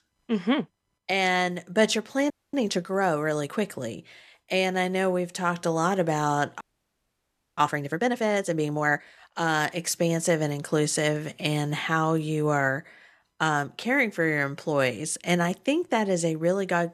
Mm hmm. And but you're planning to grow really quickly, and I know we've talked a lot about offering different benefits and being more uh, expansive and inclusive, and in how you are um, caring for your employees. And I think that is a really go-